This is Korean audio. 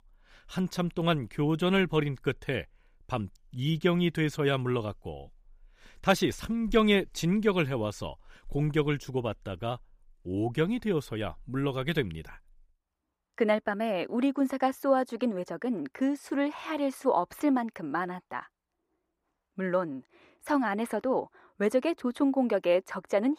한참 동안 교전을 벌인 끝에 밤 이경이 돼서야 물러갔고 다시 삼경에 진격을 해와서 공격을 주고받다가 오경이 되어서야 물러가게 됩니다. 그날 밤에 우리 군사가 쏘아 죽인 왜적은 그 수를 헤아릴 수 없을 만큼 많았다. 물론 성 안에서도 왜적의 조총 공격에 적잖은